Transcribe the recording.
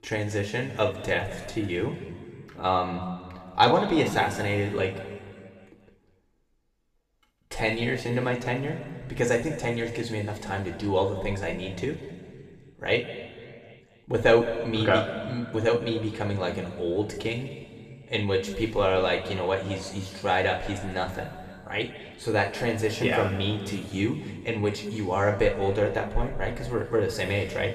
transition of death to you. Um, I want to be assassinated like ten years into my tenure because i think 10 years gives me enough time to do all the things i need to right without me okay. be, without me becoming like an old king in which people are like you know what he's he's dried up he's nothing Right. So that transition yeah. from me to you in which you are a bit older at that point. Right. Because we're, we're the same age. Right.